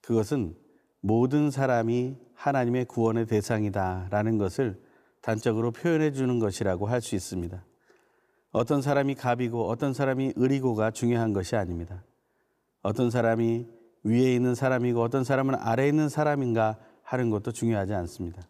그것은 모든 사람이 하나님의 구원의 대상이다라는 것을 단적으로 표현해 주는 것이라고 할수 있습니다. 어떤 사람이 갑이고 어떤 사람이 의리고가 중요한 것이 아닙니다. 어떤 사람이 위에 있는 사람이고 어떤 사람은 아래에 있는 사람인가 하는 것도 중요하지 않습니다.